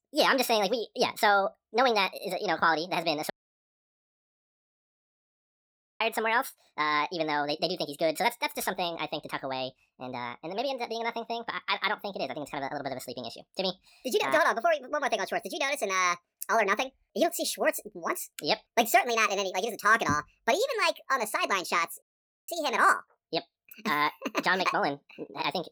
Yeah, I'm just saying like we yeah, so knowing that is a you know quality that has been associated hired somewhere else. Uh, even though they, they do think he's good. So that's that's just something I think to tuck away. And, uh, and then maybe it ends up being a nothing thing. But I I, I don't think it is. I think it's kind of a, a little bit of a sleeping issue. Jimmy. Did you know uh, – so hold on. Before we – one more thing on Schwartz. Did you notice in uh, All or Nothing, you don't see Schwartz once? Yep. Like, certainly not in any – like, he doesn't talk at all. But even, like, on the sideline shots, see him at all. Yep. Uh John McMullen – I think